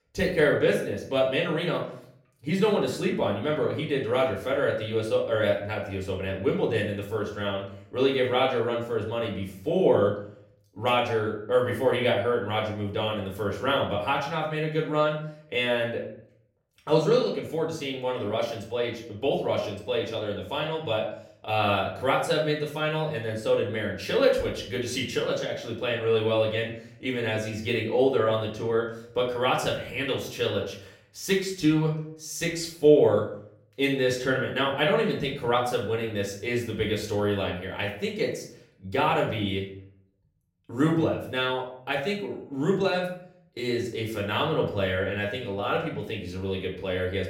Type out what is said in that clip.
take care of business. But Manorino, he's no one to sleep on. You remember he did to Roger Federer at the U.S. or at not the U.S. Open at Wimbledon in the first round, really gave Roger a run for his money before Roger or before he got hurt and Roger moved on in the first round. But Hachov made a good run and. I was really looking forward to seeing one of the Russians play each, both Russians play each other in the final, but uh, Karatsev made the final, and then so did Marin Cilic, which good to see Chilich actually playing really well again, even as he's getting older on the tour. But Karatsev handles Cilic 6-2, 6-4 in this tournament. Now I don't even think Karatsev winning this is the biggest storyline here. I think it's gotta be Rublev. Now I think Rublev. Is a phenomenal player, and I think a lot of people think he's a really good player. He has